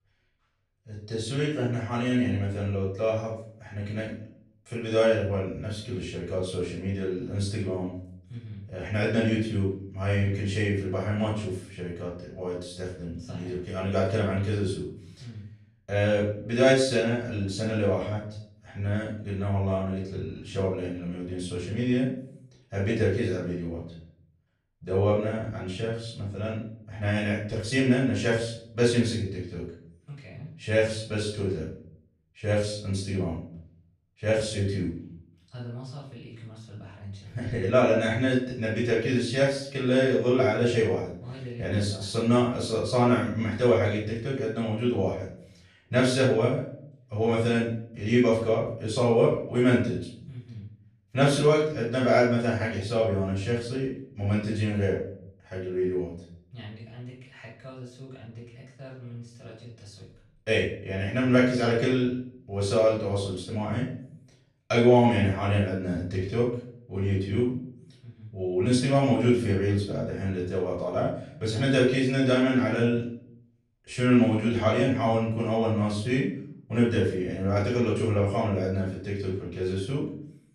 التسويق احنا حاليا يعني مثلا لو تلاحظ احنا كنا في البدايه هو نفس كل الشركات السوشيال ميديا الانستغرام احنا عندنا اليوتيوب هاي يمكن شيء في البحرين ما تشوف شركات وايد تستخدم صحيح. اليوتيوب انا قاعد اتكلم عن كذا سوق اه بدايه السنه السنه اللي راحت احنا قلنا والله انا قلت للشباب اللي لما يودين السوشيال ميديا ابي تركيز على الفيديوهات دورنا عن شخص مثلا احنا يعني تقسيمنا إنه شخص بس يمسك التيك توك أوكي. شخص بس تويتر شخص انستغرام شخص يوتيوب هذا ما صار في الاي كوميرس في البحرين لا لان احنا نبي تركيز الشخص كله يظل على شيء واحد يعني صناع صانع محتوى حق التيك توك عندنا موجود واحد نفسه هو هو مثلا يجيب افكار يصور ويمنتج مه. في نفس الوقت عندنا بعد مثلا حق حسابي انا الشخصي ممنتجين غير حق الفيديوهات يعني عندك عندك حكازا سوق عندك اكثر من استراتيجيه تسويق ايه يعني احنا بنركز على كل وسائل التواصل الاجتماعي اقواهم يعني حاليا عندنا التيك توك واليوتيوب والانستغرام موجود في ريلز بعد الحين اللي توها طالعه مم. بس احنا تركيزنا دائما على شنو الموجود حاليا نحاول نكون اول ناس فيه ونبدا فيه يعني لو اعتقد لو تشوف الارقام اللي عندنا في التيك توك في كذا سوق